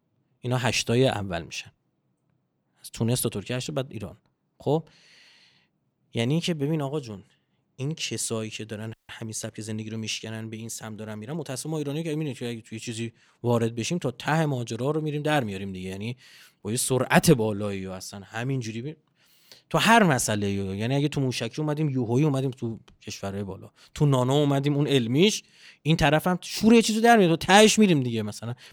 اینا هشتای اول میشن از تونس تا ترکیه و بعد ایران خب یعنی این که ببین آقا جون این کسایی که دارن همین سبک زندگی رو میشکنن به این سم دارن میرن متأسف ما ایرانی که میبینیم که توی چیزی وارد بشیم تا ته ماجرا رو میریم در میاریم دیگه یعنی با سرعت بالایی و اصلا همینجوری جوری میرن. تو هر مسئله یعنی اگه تو موشکی اومدیم یوهویی اومدیم تو کشورهای بالا تو نانو اومدیم اون علمیش این طرف شور یه چیزی در میاد و تهش میریم دیگه مثلا